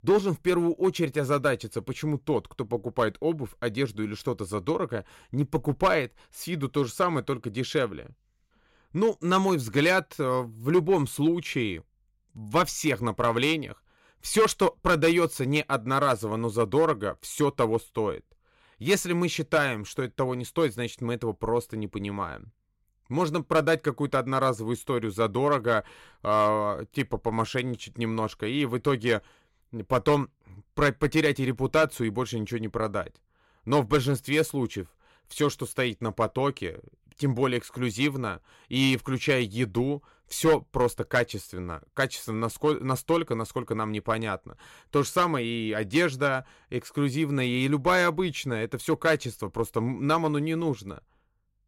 должен в первую очередь озадачиться, почему тот, кто покупает обувь, одежду или что-то дорого, не покупает с виду то же самое, только дешевле. Ну, на мой взгляд, в любом случае, во всех направлениях, все, что продается не одноразово, но задорого, все того стоит. Если мы считаем, что это того не стоит, значит мы этого просто не понимаем. Можно продать какую-то одноразовую историю задорого, э, типа помошенничать немножко, и в итоге потом про- потерять и репутацию и больше ничего не продать. Но в большинстве случаев, все, что стоит на потоке, тем более эксклюзивно, и включая еду, все просто качественно, качественно насколь- настолько, насколько нам непонятно. То же самое, и одежда эксклюзивная, и любая обычная это все качество, просто нам оно не нужно.